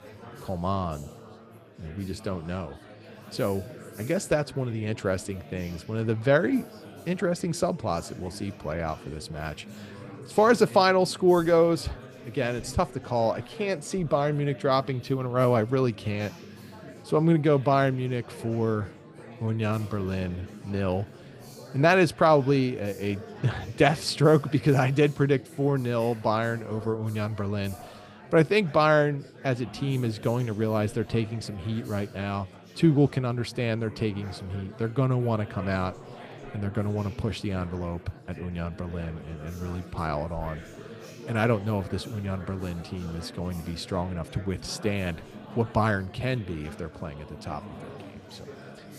Come on, and we just don't know. So I guess that's one of the interesting things, one of the very interesting subplots that we'll see play out for this match. As far as the final score goes, again, it's tough to call. I can't see Bayern Munich dropping two in a row. I really can't. So I'm gonna go Bayern Munich for Union Berlin nil. And that is probably a death stroke because I did predict 4-0, Bayern over Union Berlin. But I think Bayern as a team is going to realize they're taking some heat right now. Tugel can understand they're taking some heat. They're going to want to come out and they're going to want to push the envelope at Union Berlin and, and really pile it on. And I don't know if this Union Berlin team is going to be strong enough to withstand what Bayern can be if they're playing at the top of their game. So